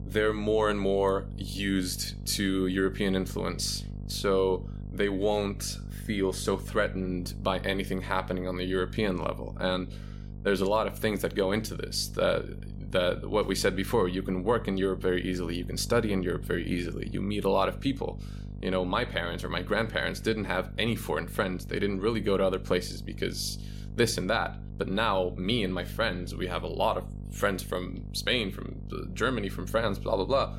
they're more and more used to European influence, so they won't feel so threatened by anything happening on the European level. And there's a lot of things that go into this that the, what we said before, you can work in Europe very easily. you can study in Europe very easily. You meet a lot of people. You know, my parents or my grandparents didn't have any foreign friends. They didn't really go to other places because this and that. But now me and my friends, we have a lot of friends from Spain, from Germany, from France, blah blah blah.